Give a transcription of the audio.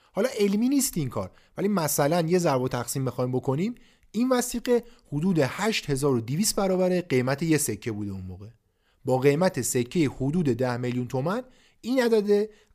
حالا علمی نیست این کار ولی مثلا یه ضرب و تقسیم میخوایم بکنیم این وسیقه حدود 8200 برابر قیمت یه سکه بوده اون موقع با قیمت سکه حدود 10 میلیون تومن این عدده